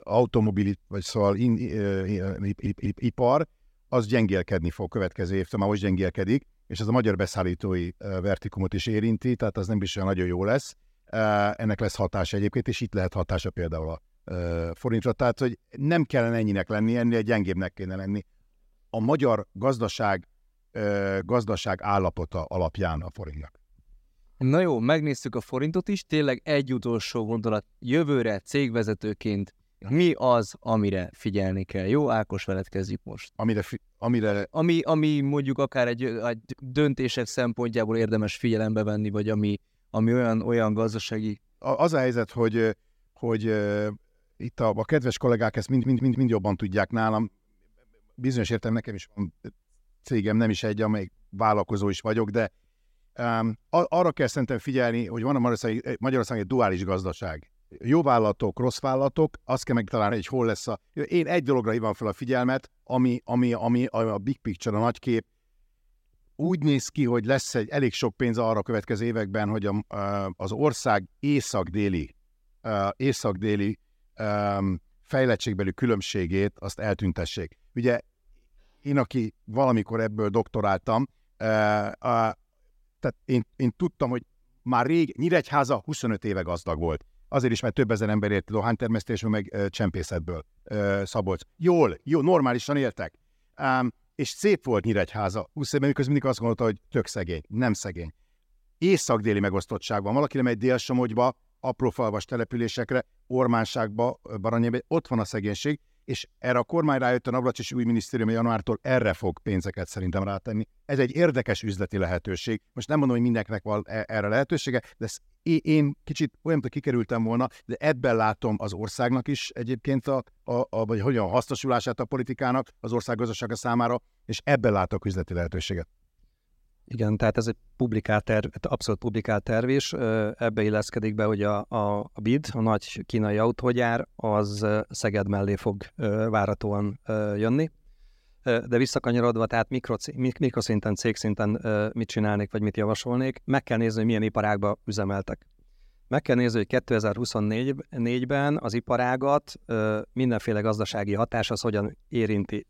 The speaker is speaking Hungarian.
automobil, vagy szóval in, in, in, ipar, az gyengélkedni fog a következő évtől, már most gyengélkedik, és ez a magyar beszállítói vertikumot is érinti, tehát az nem is olyan nagyon jó lesz. Ennek lesz hatása egyébként, és itt lehet hatása például a forintra. Tehát, hogy nem kellene ennyinek lenni, ennél gyengébbnek kéne lenni. A magyar gazdaság, gazdaság állapota alapján a forintnak. Na jó, megnéztük a forintot is, tényleg egy utolsó gondolat, jövőre cégvezetőként, mi az, amire figyelni kell? Jó, Ákos veled most. Amire... amire... Ami, ami mondjuk akár egy, egy döntések szempontjából érdemes figyelembe venni, vagy ami, ami olyan olyan gazdasági... A, az a helyzet, hogy, hogy uh, itt a, a kedves kollégák ezt mind jobban tudják nálam, bizonyos értem nekem is van cégem, nem is egy, amely vállalkozó is vagyok, de Um, arra kell szentem figyelni, hogy van a Magyarországi, Magyarországi duális gazdaság. Jó vállalatok, rossz vállalatok, azt kell megtalálni, hogy hol lesz a... Én egy dologra hívom fel a figyelmet, ami, ami, ami, a big picture, a nagykép. Úgy néz ki, hogy lesz egy elég sok pénz arra a következő években, hogy a, az ország észak-déli észak fejlettségbeli különbségét azt eltüntessék. Ugye én, aki valamikor ebből doktoráltam, tehát én, én tudtam, hogy már rég Nyíregyháza 25 éve gazdag volt. Azért is, mert több ezer ember ért dohánytermesztésből, meg csempészetből. Szabolc. Jól, jó, normálisan éltek. És szép volt Nyíregyháza 20 évben, miközben mindig azt gondolta, hogy tök szegény, nem szegény. Észak-déli megosztottság van. Valaki nem egy diasamogyba, apró falvas településekre, ormánságba, baranyébe, ott van a szegénység. És erre a kormányra jött a Nablacsics új minisztérium, a januártól erre fog pénzeket szerintem rátenni. Ez egy érdekes üzleti lehetőség. Most nem mondom, hogy mindenkinek van erre lehetősége, de ezt én kicsit olyannak kikerültem volna, de ebben látom az országnak is egyébként, a, a, vagy hogyan hasznosulását a politikának az ország gazdasága számára, és ebben látok üzleti lehetőséget. Igen, tehát ez egy publiká terv, abszolút publikált terv is. Ebbe illeszkedik be, hogy a, a, a BID, a nagy kínai autógyár, az Szeged mellé fog várhatóan jönni. De visszakanyarodva, tehát mikroszinten, cégszinten mit csinálnék, vagy mit javasolnék, meg kell nézni, hogy milyen iparákban üzemeltek. Meg kell nézni, hogy 2024-ben az iparágat mindenféle gazdasági hatás az hogyan érinti.